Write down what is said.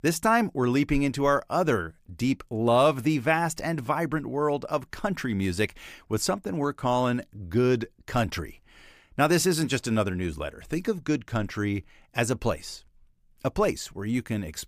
this time we're leaping into our other deep love, the vast and vibrant world of country music, with something we're calling Good Country. Now, this isn't just another newsletter. Think of Good Country as a place. A place where you can